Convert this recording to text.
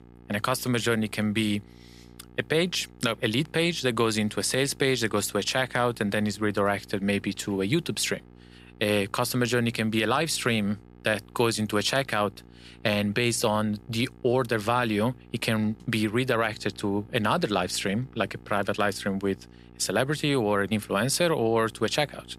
And a customer journey can be a page, a lead page that goes into a sales page, that goes to a checkout, and then is redirected maybe to a YouTube stream. A customer journey can be a live stream. That goes into a checkout. And based on the order value, it can be redirected to another live stream, like a private live stream with a celebrity or an influencer or to a checkout.